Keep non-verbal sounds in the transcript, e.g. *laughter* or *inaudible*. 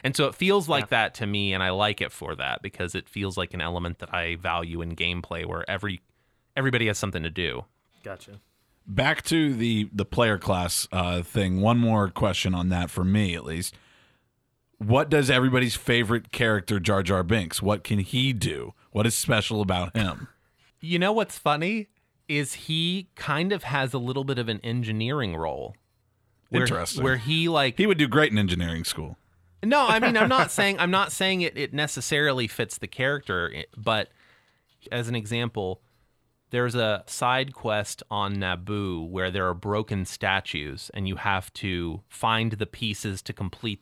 And so it feels like yeah. that to me. And I like it for that because it feels like an element that I value in gameplay where every everybody has something to do. Gotcha. Back to the the player class uh, thing. One more question on that for me, at least. What does everybody's favorite character Jar Jar Binks? What can he do? What is special about him? You know what's funny is he kind of has a little bit of an engineering role. Interesting. There, where he like He would do great in engineering school. No, I mean *laughs* I'm not saying I'm not saying it it necessarily fits the character but as an example there's a side quest on Naboo where there are broken statues and you have to find the pieces to